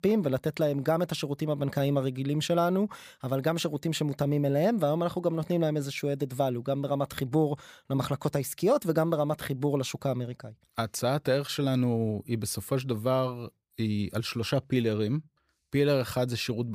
ולתת להם גם את השירותים הבנקאיים הרגילים שלנו אבל גם שירותים שמותאמים אליהם והיום אנחנו גם נותנים להם איזשהו עדת value גם ברמת חיבור למחלקות העסקיות וגם ברמת חיבור לשוק האמריקאי. הצעת הערך שלנו היא בסופו של דבר היא על שלושה פילרים פילר אחד זה שירות